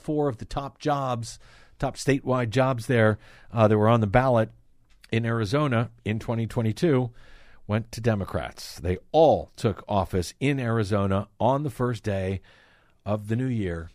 four of the top jobs top statewide jobs there uh, that were on the ballot in arizona in twenty twenty two went to democrats they all took office in arizona on the first day of the new year